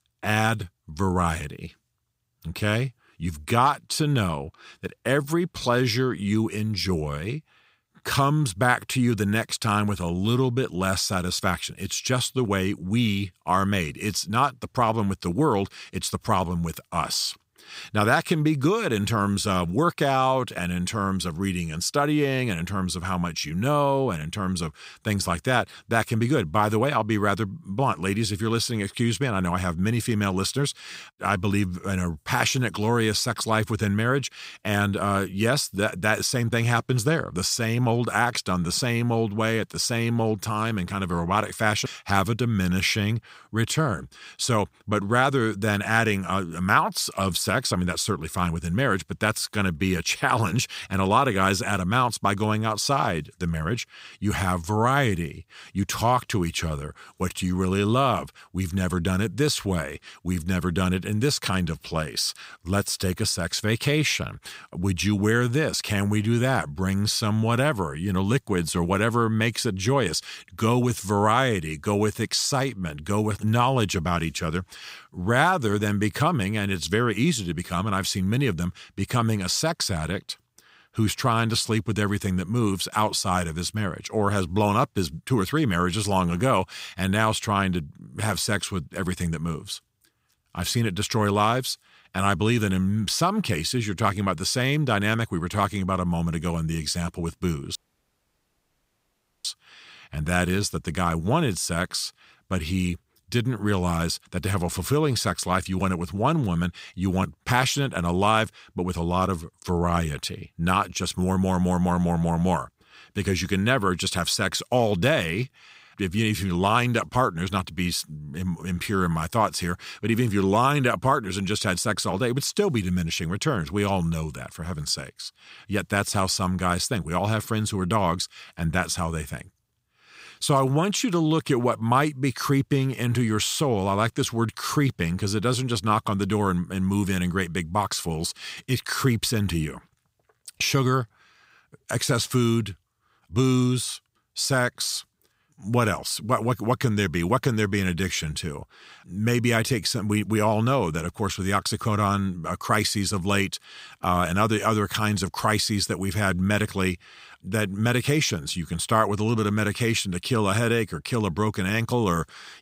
add variety. Okay. You've got to know that every pleasure you enjoy comes back to you the next time with a little bit less satisfaction. It's just the way we are made, it's not the problem with the world, it's the problem with us. Now, that can be good in terms of workout and in terms of reading and studying, and in terms of how much you know, and in terms of things like that. That can be good. By the way, I'll be rather blunt. Ladies, if you're listening, excuse me. And I know I have many female listeners. I believe in a passionate, glorious sex life within marriage. And uh, yes, that, that same thing happens there. The same old acts done the same old way at the same old time in kind of a robotic fashion have a diminishing return. So, but rather than adding uh, amounts of sex, i mean, that's certainly fine within marriage, but that's going to be a challenge. and a lot of guys add amounts by going outside the marriage. you have variety. you talk to each other. what do you really love? we've never done it this way. we've never done it in this kind of place. let's take a sex vacation. would you wear this? can we do that? bring some whatever, you know, liquids or whatever makes it joyous, go with variety, go with excitement, go with knowledge about each other, rather than becoming, and it's very easy, to become, and I've seen many of them becoming a sex addict who's trying to sleep with everything that moves outside of his marriage or has blown up his two or three marriages long ago and now is trying to have sex with everything that moves. I've seen it destroy lives, and I believe that in some cases, you're talking about the same dynamic we were talking about a moment ago in the example with booze, and that is that the guy wanted sex, but he didn't realize that to have a fulfilling sex life, you want it with one woman. You want passionate and alive, but with a lot of variety, not just more, more, more, more, more, more, more. Because you can never just have sex all day. If you, if you lined up partners, not to be impure in, in, in my thoughts here, but even if you lined up partners and just had sex all day, it would still be diminishing returns. We all know that, for heaven's sakes. Yet that's how some guys think. We all have friends who are dogs, and that's how they think. So, I want you to look at what might be creeping into your soul. I like this word creeping because it doesn't just knock on the door and, and move in in great big boxfuls. It creeps into you sugar, excess food, booze, sex what else what, what, what can there be what can there be an addiction to maybe i take some we, we all know that of course with the oxycodone uh, crises of late uh, and other other kinds of crises that we've had medically that medications you can start with a little bit of medication to kill a headache or kill a broken ankle or